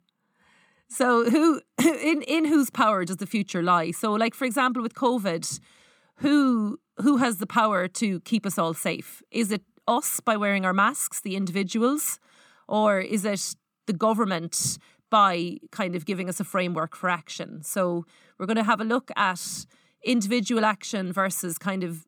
So who in in whose power does the future lie? So like for example with covid who who has the power to keep us all safe is it us by wearing our masks the individuals or is it the government by kind of giving us a framework for action so we're going to have a look at individual action versus kind of